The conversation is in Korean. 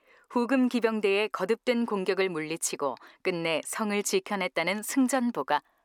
후금 기병대에 거듭된 공격을 물리치고 끝내 성을 지켜냈다는 승전보가